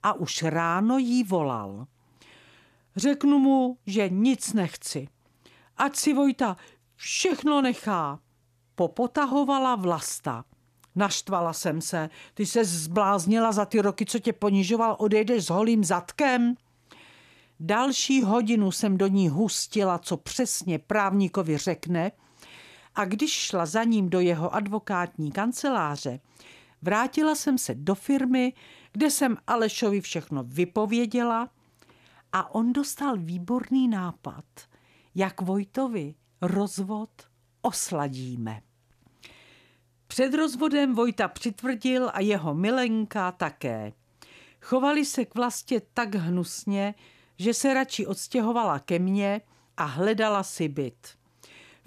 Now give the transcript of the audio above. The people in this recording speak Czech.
a už ráno jí volal. Řeknu mu, že nic nechci. Ať si Vojta všechno nechá popotahovala vlasta. Naštvala jsem se. Ty se zbláznila za ty roky, co tě ponižoval, odejdeš s holým zadkem. Další hodinu jsem do ní hustila, co přesně právníkovi řekne. A když šla za ním do jeho advokátní kanceláře, vrátila jsem se do firmy, kde jsem Alešovi všechno vypověděla a on dostal výborný nápad, jak Vojtovi rozvod osladíme. Před rozvodem Vojta přitvrdil a jeho milenka také. Chovali se k vlastě tak hnusně, že se radši odstěhovala ke mně a hledala si byt.